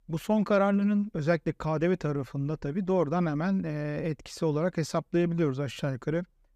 Bu son kararlarının özellikle KDV tarafında tabii doğrudan hemen etkisi olarak hesaplayabiliyoruz aşağı yukarı.